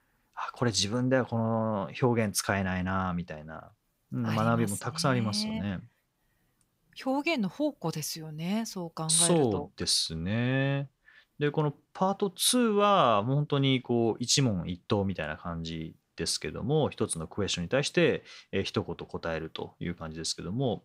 これ自分ではこの表現使えないなみたいな学びもたくさんありますよね。ね表現の宝庫ですよねそう考えるとそうですねでこのパート2はもう本当にこう一問一答みたいな感じですけども一つのクエスチョンに対して一言答えるという感じですけども